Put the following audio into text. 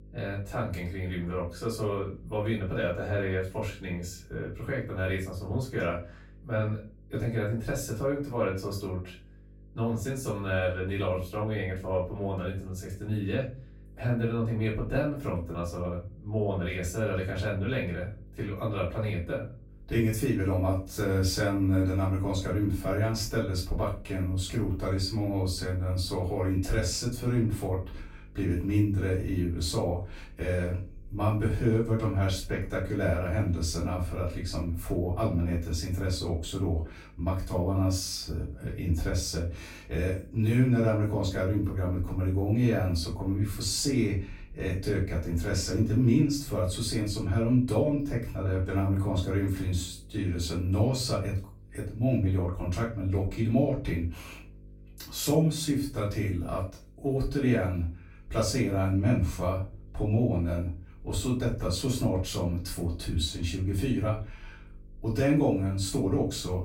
eh, tanken kring rymden också så var vi inne på det, att det här är ett forskningsprojekt, den här resan som hon ska göra. Men jag tänker att intresset har ju inte varit så stort någonsin som när Neil Armstrong och gänget var på månen 1969. Händer det någonting mer på den fronten, alltså månresor eller kanske ännu längre till andra planeter? Det är inget tvivel om att eh, sedan den amerikanska rymdfärjan ställdes på backen och skrotades i så många avseenden så har intresset för rymdfart blivit mindre i USA. Eh, man behöver de här spektakulära händelserna för att liksom få allmänhetens intresse och också då makthavarnas intresse. Eh, nu när det amerikanska rymdprogrammet kommer igång igen så kommer vi få se ett ökat intresse. Inte minst för att så sent som häromdagen tecknade den amerikanska rymdflygningsstyrelsen NASA ett, ett mångmiljardkontrakt med Lockheed Martin. Som syftar till att återigen placera en människa på månen och så detta så snart som 2024. Och den gången står det också